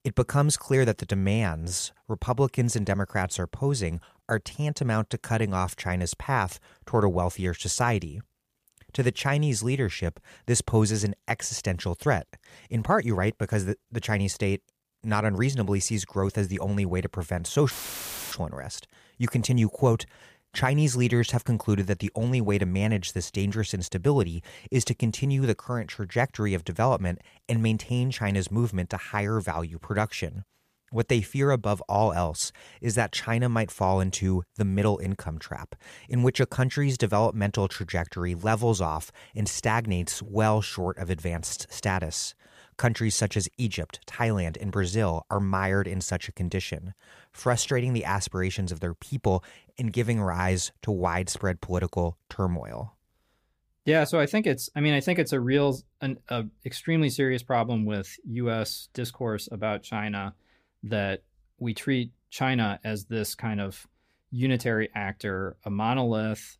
it becomes clear that the demands Republicans and Democrats are posing are tantamount to cutting off China's path toward a wealthier society. To the Chinese leadership, this poses an existential threat. In part, you write, because the, the Chinese state not unreasonably sees growth as the only way to prevent social unrest. You continue, quote, Chinese leaders have concluded that the only way to manage this dangerous instability is to continue the current trajectory of development and maintain China's movement to higher value production. What they fear above all else is that China might fall into the middle income trap, in which a country's developmental trajectory levels off and stagnates well short of advanced status countries such as Egypt, Thailand, and Brazil are mired in such a condition, frustrating the aspirations of their people and giving rise to widespread political turmoil. Yeah, so I think it's I mean I think it's a real an a extremely serious problem with US discourse about China that we treat China as this kind of unitary actor, a monolith